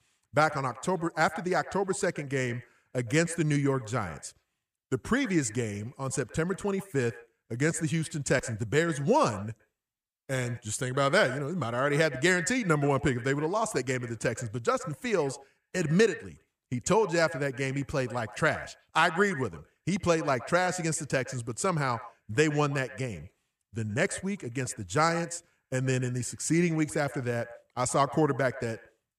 back on October after the October second game against the New York Giants. The previous game on September 25th against the Houston Texans, the Bears won, and just think about that—you know, they might have already had the guaranteed number one pick if they would have lost that game to the Texans. But Justin Fields, admittedly, he told you after that game he played like trash. I agreed with him—he played like trash against the Texans, but somehow they won that game. The next week against the Giants, and then in the succeeding weeks after that, I saw a quarterback that.